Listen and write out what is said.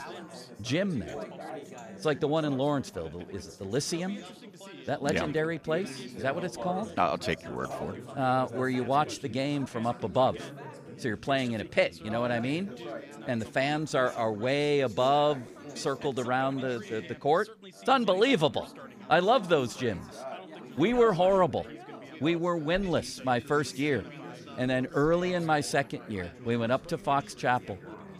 gym there. It's like the one in Lawrenceville. The, is it the Lyceum? That legendary yeah. place? Is that what it's called? I'll take your word for it. Uh, where you watch the game from up above. So you're playing in a pit. You know what I mean? And the fans are, are way above, circled around the, the, the court. It's unbelievable. I love those gyms. We were horrible. We were winless my first year. And then early in my second year, we went up to Fox Chapel.